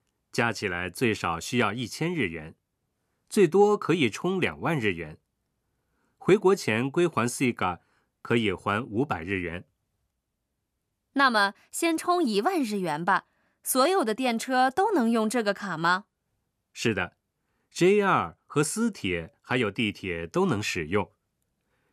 加起来最少需要一千日元，最多可以充两万日元。回国前归还西瓜，可以还五百日元。那么先充一万日元吧。所有的电车都能用这个卡吗？是的，JR 和私铁还有地铁都能使用。